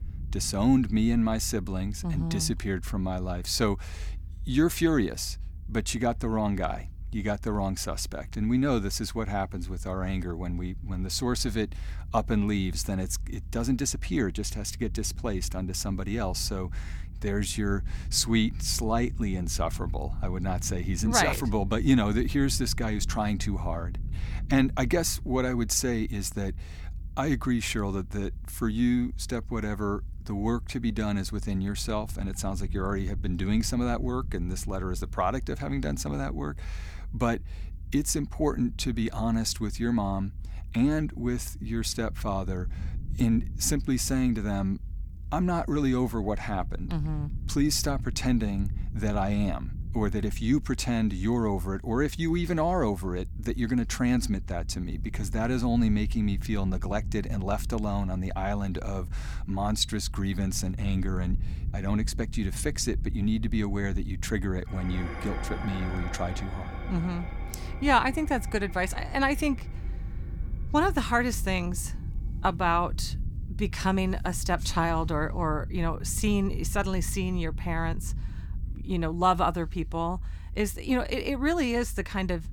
disowned me and my siblings mm-hmm. and disappeared from my life so you're furious but you got the wrong guy you got the wrong suspect and we know this is what happens with our anger when we when the source of it up and leaves then it's it doesn't disappear it just has to get displaced onto somebody else so there's your sweet slightly insufferable i would not say he's insufferable right. but you know that here's this guy who's trying too hard and i guess what i would say is that i agree cheryl that, that for you step whatever the work to be done is within yourself and it sounds like you already have been doing some of that work and this letter is the product of having done some of that work but it's important to be honest with your mom and with your stepfather in simply saying to them. I'm not really over what happened. Mm-hmm. Please stop pretending that I am, or that if you pretend you're over it, or if you even are over it, that you're going to transmit that to me because that is only making me feel neglected and left alone on the island of monstrous grievance and anger. And I don't expect you to fix it, but you need to be aware that you trigger it when you guilt trip me or you try too hard. Mm-hmm. Yeah, I think that's good advice. And I think one of the hardest things about becoming a stepchild or, or you know seeing suddenly seeing your parents you know love other people is you know it, it really is the kind of